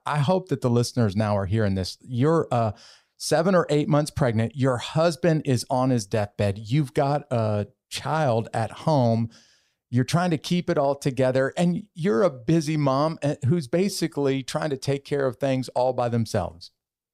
I hope that the listeners now are hearing this you're uh seven or eight months pregnant, your husband is on his deathbed, you've got a child at home, you're trying to keep it all together, and you're a busy mom who's basically trying to take care of things all by themselves.